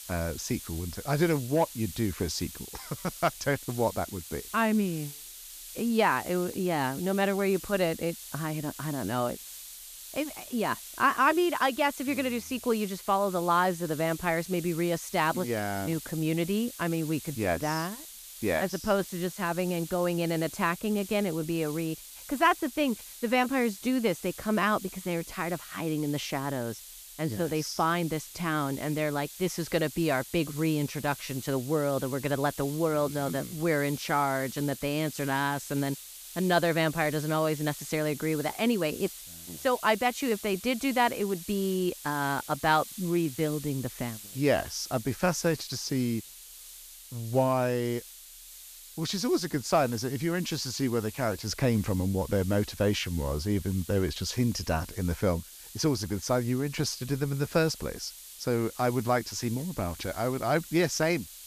uh, sequel, wouldn't it? I don't know what you'd do for a sequel. I don't know what that would be. I mean, yeah, it, yeah. No matter where you put it, it. I don't, I don't know, it's, it, yeah. I, I mean, I guess if you're gonna do sequel, you just follow the lives of the vampires, maybe reestablish a yeah. new community. I mean, we could yes. do that. Yes. As opposed to just having and going in and attacking again, it would be a re. Because that's the thing. The vampires do this. They come out because they're tired of hiding in the shadows. And yes. so they find this town and they're like, this is going to be our big reintroduction to the world. And we're going to let the world know mm-hmm. that we're in charge and that they answered us. And then another vampire doesn't always necessarily agree with that. Anyway, it's. Uh, yeah. So I bet you if they did do that, it would be uh, about rebuilding the family. Yes. I'd be fascinated to see yeah. why. Well she's always a good sign, is that If you're interested to see where the characters came from and what their motivation was, even though it's just hinted at in the film, it's always a good sign you were interested in them in the first place. So I would like to see more about it. I would I yeah, same.